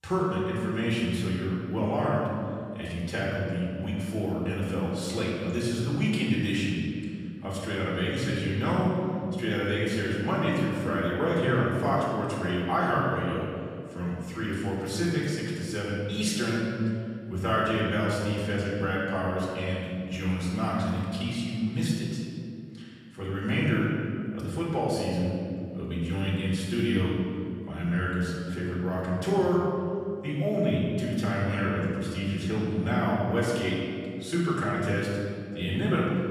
pertinent information, so you're well armed as you tackle the week four NFL slate. Now, this is the weekend edition of Straight Out of Vegas. As you know, Straight Out of Vegas airs Monday through Friday, right here on Fox Sports Radio, iHeartRadio, from 3 to 4 Pacific, 6 to 7 Eastern, with RJ Bell, Steve Fezzik, Brad Powers, and Jonas Knox. And in case you missed it, for the remainder of the football season, we'll be joined in studio. By America's favorite rock and tour, the only two time winner of the prestigious Hilton, now Westgate Super Contest, the inimitable